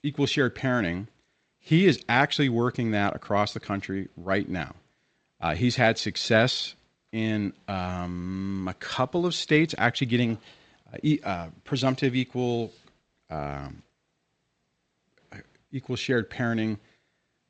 Equal Shared Parenting. He is actually working that across the country right now. Uh, he's had success in um, a couple of states, actually getting uh, e- uh presumptive equal." Um, Equal shared parenting